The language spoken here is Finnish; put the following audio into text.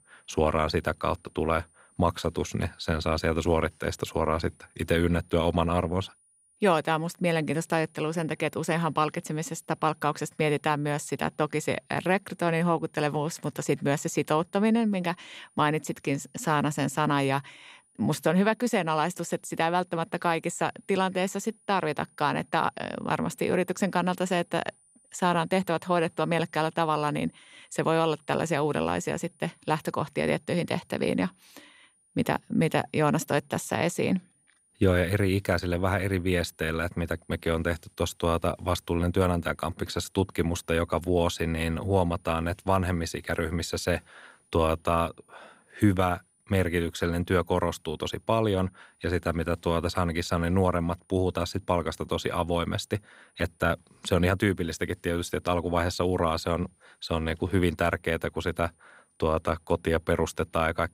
suoraan sitä kautta tulee maksatus, niin sen saa sieltä suoritteista suoraan sitten itse ynnättyä oman arvonsa. Joo, tämä on minusta mielenkiintoista ajattelua sen takia, että useinhan palkitsemisesta palkkauksesta mietitään myös sitä, toki se rekrytoinnin houkuttelevuus, mutta sitten myös se sitouttaminen, minkä mainitsitkin Saana sen sanan. Ja minusta on hyvä kyseenalaistus, että sitä ei välttämättä kaikissa tilanteissa sitten tarvitakaan, että varmasti yrityksen kannalta se, että saadaan tehtävät hoidettua mielekkäällä tavalla, niin se voi olla tällaisia uudenlaisia sitten lähtökohtia tiettyihin tehtäviin ja mitä, mitä Joonas toi tässä esiin. Joo, ja eri ikäisille vähän eri viesteillä, että mitä mekin on tehty tuossa tuota vastuullinen työnantajakampiksessa tutkimusta joka vuosi, niin huomataan, että vanhemmissa ikäryhmissä se tuota, hyvä merkityksellinen työ korostuu tosi paljon. Ja sitä, mitä tuo ainakin niin nuoremmat puhutaan sit palkasta tosi avoimesti. Että se on ihan tyypillistäkin tietysti, että alkuvaiheessa uraa se on, se on niin kuin hyvin tärkeää, kun sitä... Tuota, kotia perustetaan ja